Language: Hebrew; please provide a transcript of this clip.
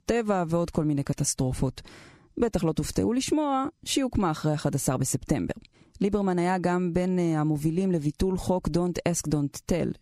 טבע ועוד כל מיני קטסטרופות. בטח לא תופתעו לשמוע שהיא הוקמה אחרי 11 בספטמבר. ליברמן היה גם בין המובילים לביטול חוק Don't Ask.Tail